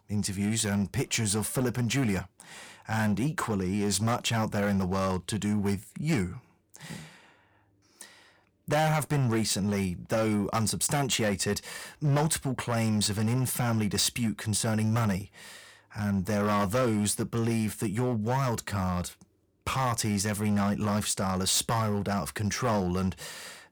interviews, and pictures of Philip and Julia, and equally as much out there in the world to do with you. There have been recently though unsubstantiated multiple claims of an in-family dispute concerning money and there are those that believe that your wild card parties every night lifestyle has spiraled out of control and